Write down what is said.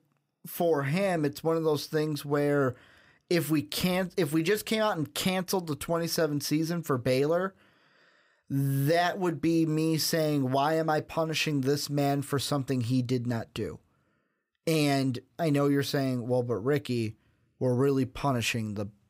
for him, it's one of those things where. If we, can't, if we just came out and canceled the 27 season for Baylor, that would be me saying, why am I punishing this man for something he did not do? And I know you're saying, well, but Ricky, we're really punishing the